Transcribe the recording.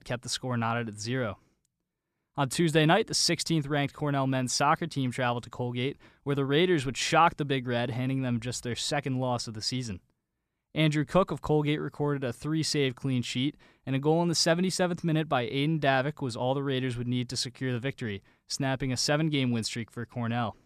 kept the score knotted at zero on tuesday night the 16th ranked cornell men's soccer team traveled to colgate where the raiders would shock the big red handing them just their second loss of the season Andrew Cook of Colgate recorded a three save clean sheet, and a goal in the 77th minute by Aiden Davick was all the Raiders would need to secure the victory, snapping a seven game win streak for Cornell.